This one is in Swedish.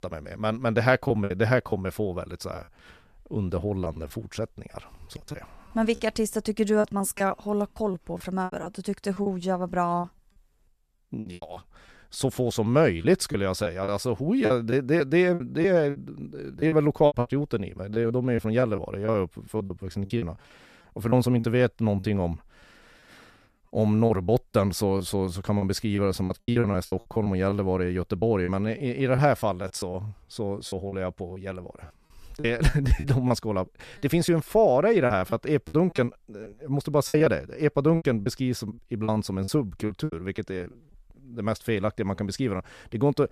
mig med Men, men det, här kommer, det här kommer få väldigt så här underhållande fortsättningar, så att säga. Men vilka artister tycker du att man ska hålla koll på framöver? Då? Du tyckte Hoja var bra? Ja, så få som möjligt skulle jag säga. Alltså Hoja, det, det, det, det, det är väl lokalpatrioten i mig. De är ju från Gällivare. Jag är upp, född och i Kiruna. Och för de som inte vet någonting om, om Norrbotten så, så, så kan man beskriva det som att Kiruna är Stockholm och Gällivare är Göteborg. Men i, i det här fallet så, så, så håller jag på Gällivare. Det är, det, är man ska det finns ju en fara i det här för att epadunken, jag måste bara säga det, epadunken beskrivs ibland som en subkultur, vilket är det mest felaktiga man kan beskriva den. Det går inte,